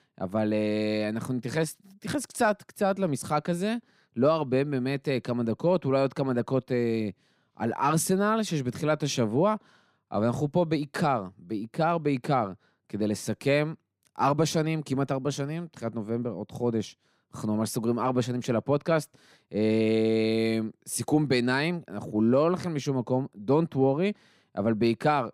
אבל uh, אנחנו נתייחס קצת, קצת למשחק הזה. לא הרבה, באמת uh, כמה דקות, אולי עוד כמה דקות uh, על ארסנל, שיש בתחילת השבוע. אבל אנחנו פה בעיקר, בעיקר, בעיקר, כדי לסכם. ארבע שנים, כמעט ארבע שנים, תחילת נובמבר, עוד חודש, אנחנו ממש סוגרים ארבע שנים של הפודקאסט. סיכום ביניים, אנחנו לא הולכים משום מקום, Don't worry, אבל בעיקר,